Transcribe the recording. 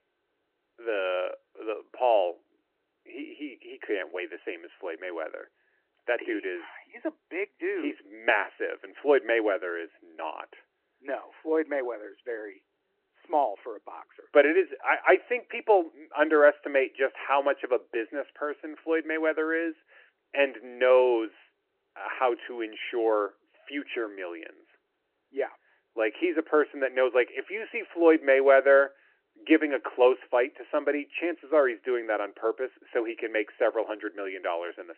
The the Paul. He he he can't weigh the same as Floyd Mayweather. That dude is—he's yeah, a big dude. He's massive, and Floyd Mayweather is not. No, Floyd Mayweather is very small for a boxer. But it is—I I think people underestimate just how much of a business person Floyd Mayweather is, and knows how to ensure future millions. Yeah, like he's a person that knows, like, if you see Floyd Mayweather giving a close fight to somebody chances are he's doing that on purpose so he can make several hundred million dollars in the